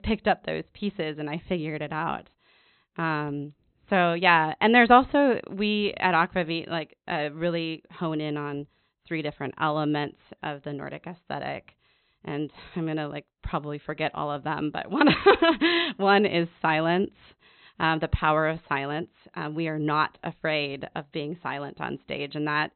picked up those pieces and i figured it out um, so yeah and there's also we at aquavita like uh, really hone in on three different elements of the nordic aesthetic and i'm gonna like probably forget all of them but one, one is silence um, the power of silence. Um, we are not afraid of being silent on stage, and that